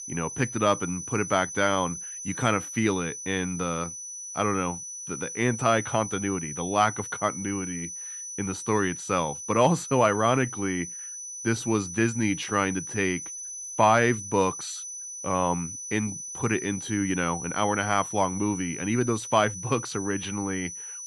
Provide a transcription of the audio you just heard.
you know picked it up and put it back down you kind of feel it in the I don't know the, the anti-continuity the lack of continuity in the story itself but also ironically this was disney trying to take five books um and put it into you know an hour and a half long movie and even those five books originally